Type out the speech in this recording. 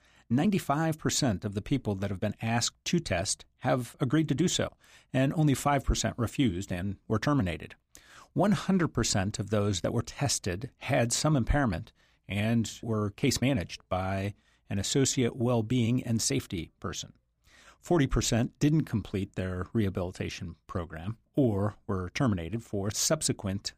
95% of the people that have been asked to test have agreed to do so, and only 5% refused and were terminated. 100% of those that were tested had some impairment and were case managed by an associate well being and safety person. 40% didn't complete their rehabilitation program or were terminated for subsequent